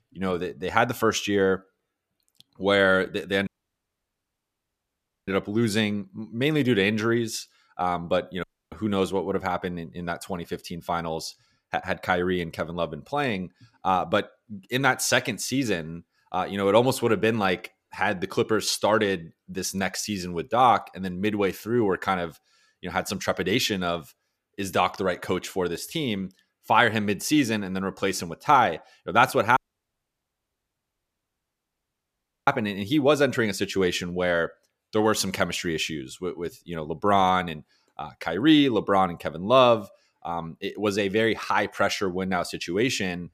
you know they, they had the first year where they ended up losing mainly due to injuries um, but you know who knows what would have happened in, in that 2015 finals had kyrie and kevin love been playing uh, but in that second season uh, you know it almost would have been like had the clippers started this next season with doc and then midway through were kind of you know had some trepidation of is doc the right coach for this team fire him midseason and then replace him with ty you know, that's what happened and he was entering a situation where there were some chemistry issues with, with you know lebron and uh, kyrie lebron and kevin love um, it was a very high pressure win now situation